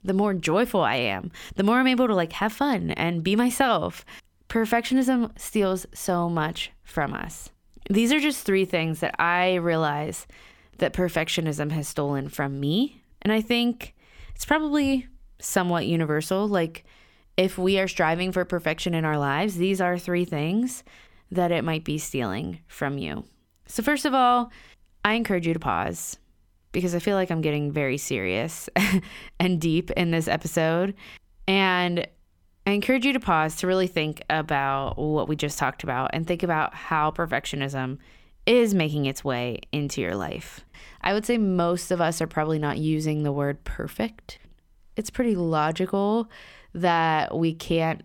the more joyful i am the more i'm able to like have fun and be myself perfectionism steals so much from us these are just 3 things that i realize that perfectionism has stolen from me and i think it's probably somewhat universal like if we are striving for perfection in our lives these are 3 things that it might be stealing from you. So, first of all, I encourage you to pause because I feel like I'm getting very serious and deep in this episode. And I encourage you to pause to really think about what we just talked about and think about how perfectionism is making its way into your life. I would say most of us are probably not using the word perfect. It's pretty logical that we can't